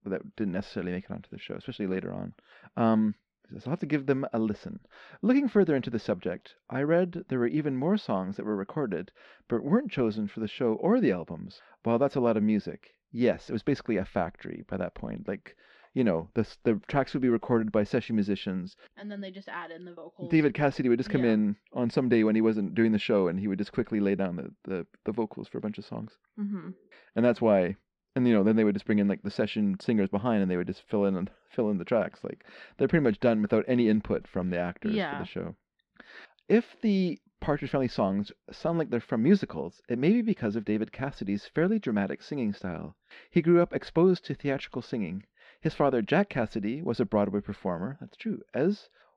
that didn't necessarily make it onto the show especially later on um I'll have to give them a listen. Looking further into the subject, I read there were even more songs that were recorded, but weren't chosen for the show or the albums. Well, that's a lot of music. Yes, it was basically a factory by that point. Like, you know, the the tracks would be recorded by session musicians, and then they just add in the vocals. David Cassidy would just come yeah. in on some day when he wasn't doing the show, and he would just quickly lay down the the, the vocals for a bunch of songs. Mm-hmm. And that's why. And you know, then they would just bring in like the session singers behind and they would just fill in and fill in the tracks. Like they're pretty much done without any input from the actors yeah. for the show. If the Partridge family songs sound like they're from musicals, it may be because of David Cassidy's fairly dramatic singing style. He grew up exposed to theatrical singing. His father, Jack Cassidy, was a Broadway performer. That's true. As